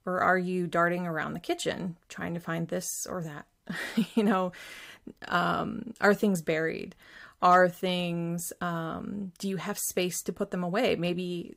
or are you darting around the kitchen trying to find this or that you know um, are things buried are things um, do you have space to put them away maybe